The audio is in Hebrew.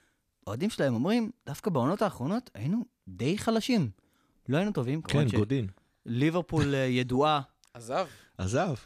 האוהדים שלהם אומרים, דווקא בעונות האחרונות היינו די חלשים, לא היינו טובים. כן, גודין. ליברפול ידועה. עזב. עזב,